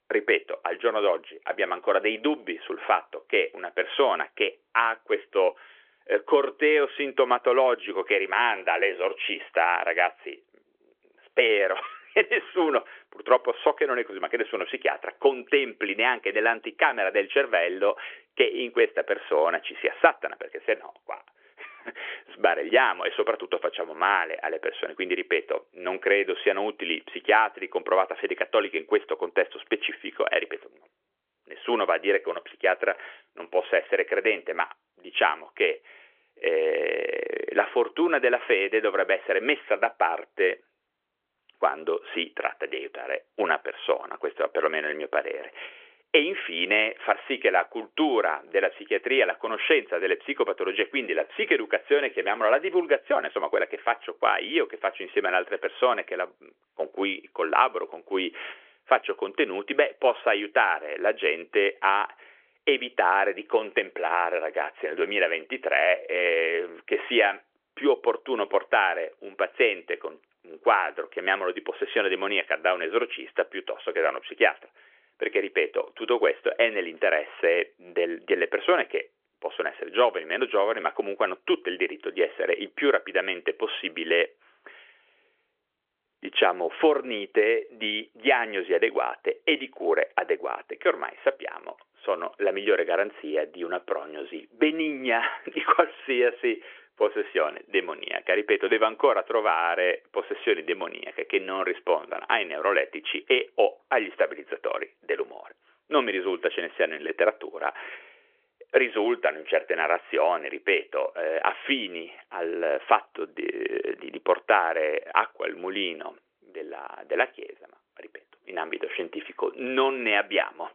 ripeto, al giorno d'oggi abbiamo ancora dei dubbi sul fatto che una persona che ha questo eh, corteo sintomatologico che rimanda all'esorcista, ragazzi... Spero che nessuno, purtroppo so che non è così, ma che nessuno psichiatra contempli neanche nell'anticamera del cervello che in questa persona ci sia satana, perché se no qua sbareliamo e soprattutto facciamo male alle persone. Quindi ripeto: non credo siano utili psichiatri di comprovata fede cattolica in questo contesto specifico. E eh, ripeto: nessuno va a dire che uno psichiatra non possa essere credente, ma diciamo che eh, la fortuna della fede dovrebbe essere messa da parte quando si tratta di aiutare una persona, questo è perlomeno il mio parere. E infine far sì che la cultura della psichiatria, la conoscenza delle psicopatologie, quindi la psicoeducazione, chiamiamola la divulgazione, insomma quella che faccio qua io, che faccio insieme ad altre persone che la, con cui collaboro, con cui faccio contenuti, beh, possa aiutare la gente a evitare di contemplare, ragazzi, nel 2023 eh, che sia più opportuno portare un paziente con un quadro, chiamiamolo, di possessione demoniaca da un esorcista piuttosto che da uno psichiatra. Perché, ripeto, tutto questo è nell'interesse del, delle persone che possono essere giovani, meno giovani, ma comunque hanno tutto il diritto di essere il più rapidamente possibile diciamo, fornite di diagnosi adeguate e di cure adeguate, che ormai sappiamo sono la migliore garanzia di una prognosi benigna di qualsiasi possessione demoniaca. Ripeto, devo ancora trovare possessioni demoniache che non rispondano ai neurolettici e o agli stabilizzatori dell'umore. Non mi risulta ce ne siano in letteratura risultano in certe narrazioni, ripeto, eh, affini al fatto di portare acqua al mulino della, della Chiesa, ma ripeto, in ambito scientifico non ne abbiamo,